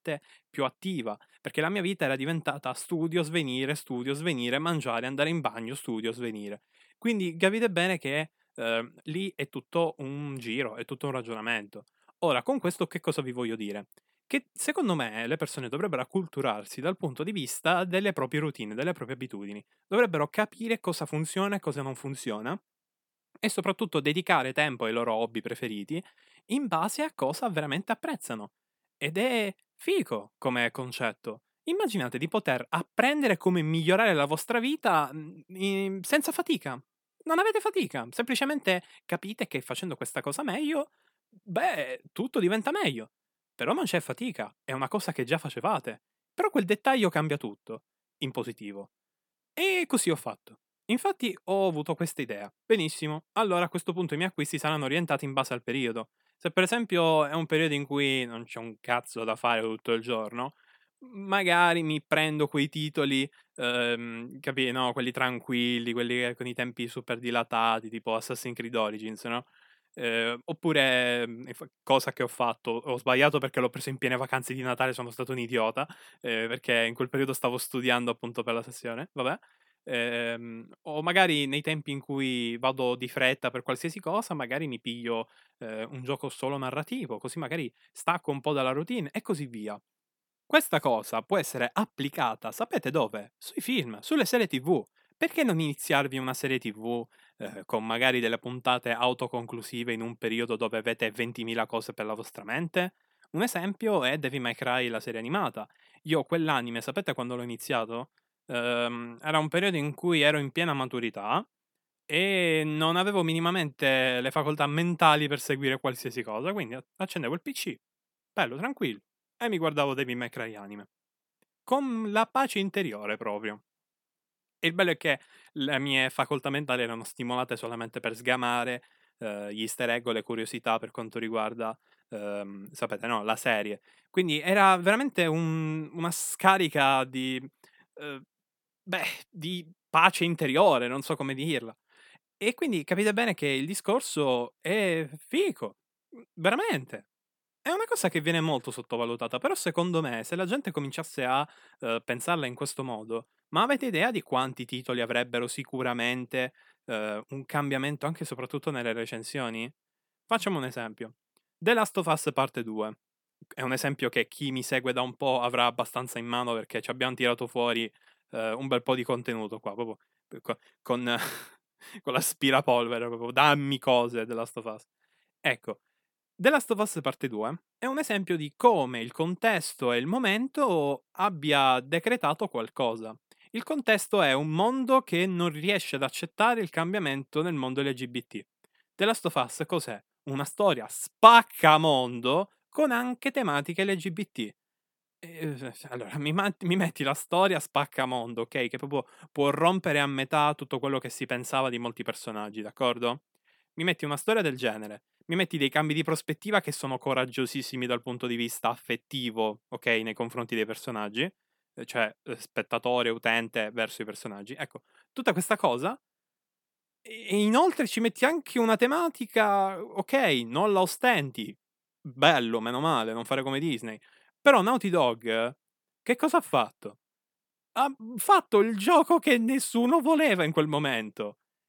più attiva, perché la mia vita era diventata studio, svenire, studio, svenire, mangiare, andare in bagno, studio, svenire. Quindi capite bene che eh, lì è tutto un giro, è tutto un ragionamento. Ora, con questo che cosa vi voglio dire? Che secondo me le persone dovrebbero acculturarsi dal punto di vista delle proprie routine, delle proprie abitudini. Dovrebbero capire cosa funziona e cosa non funziona. E soprattutto dedicare tempo ai loro hobby preferiti in base a cosa veramente apprezzano. Ed è fico come concetto. Immaginate di poter apprendere come migliorare la vostra vita senza fatica. Non avete fatica, semplicemente capite che facendo questa cosa meglio, beh, tutto diventa meglio. Però non c'è fatica, è una cosa che già facevate. Però quel dettaglio cambia tutto, in positivo. E così ho fatto. Infatti ho avuto questa idea. Benissimo. Allora a questo punto i miei acquisti saranno orientati in base al periodo. Se, per esempio, è un periodo in cui non c'è un cazzo da fare tutto il giorno, magari mi prendo quei titoli, ehm, capi, no? Quelli tranquilli, quelli con i tempi super dilatati, tipo Assassin's Creed Origins, no? Eh, oppure cosa che ho fatto, ho sbagliato perché l'ho preso in piene vacanze di Natale, sono stato un idiota, eh, perché in quel periodo stavo studiando appunto per la sessione, vabbè, eh, o magari nei tempi in cui vado di fretta per qualsiasi cosa, magari mi piglio eh, un gioco solo narrativo, così magari stacco un po' dalla routine e così via. Questa cosa può essere applicata, sapete dove? Sui film, sulle serie tv, perché non iniziarvi una serie tv? con magari delle puntate autoconclusive in un periodo dove avete 20.000 cose per la vostra mente. Un esempio è Devi My Cry la serie animata. Io quell'anime, sapete quando l'ho iniziato? Um, era un periodo in cui ero in piena maturità e non avevo minimamente le facoltà mentali per seguire qualsiasi cosa, quindi accendevo il PC, bello tranquillo e mi guardavo Devi My Cry anime. Con la pace interiore proprio. E il bello è che le mie facoltà mentali erano stimolate solamente per sgamare eh, gli easter egg o le curiosità per quanto riguarda, ehm, sapete no, la serie. Quindi era veramente un, una scarica di... Eh, beh, di pace interiore, non so come dirla. E quindi capite bene che il discorso è fico, veramente. È una cosa che viene molto sottovalutata, però secondo me, se la gente cominciasse a uh, pensarla in questo modo. Ma avete idea di quanti titoli avrebbero sicuramente uh, un cambiamento, anche e soprattutto nelle recensioni? Facciamo un esempio. The Last of Us parte 2. È un esempio che chi mi segue da un po' avrà abbastanza in mano, perché ci abbiamo tirato fuori uh, un bel po' di contenuto. Qua, proprio. Qua, con, con l'aspirapolvere, proprio. Dammi cose: The Last of Us. Ecco. The Last of Us Parte 2 è un esempio di come il contesto e il momento abbia decretato qualcosa. Il contesto è un mondo che non riesce ad accettare il cambiamento nel mondo LGBT. The Last of Us cos'è? Una storia spacca mondo con anche tematiche LGBT. Allora, mi, ma- mi metti la storia spacca mondo, ok? Che proprio può rompere a metà tutto quello che si pensava di molti personaggi, d'accordo? Mi metti una storia del genere. Mi metti dei cambi di prospettiva che sono coraggiosissimi dal punto di vista affettivo, ok, nei confronti dei personaggi, cioè spettatore, utente, verso i personaggi. Ecco, tutta questa cosa. E inoltre ci metti anche una tematica, ok, non la ostenti. Bello, meno male, non fare come Disney. Però Naughty Dog, che cosa ha fatto? Ha fatto il gioco che nessuno voleva in quel momento.